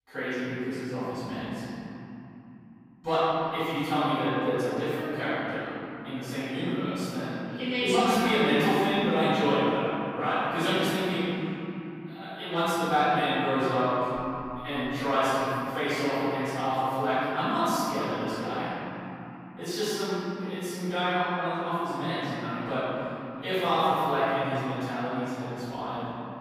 crazy because he's off his meds. But if you tell me that that's a different character in the same universe, then it, it might just be a mental thing. But I enjoy it better, right? Because yeah. I'm just thinking, uh, once the Batman grows up and tries to face off against Arthur Fleck, I'm not scared of this guy. It's just some it's some guy on his off his meds, you know. But if Arthur Fleck and his mentalities had inspired.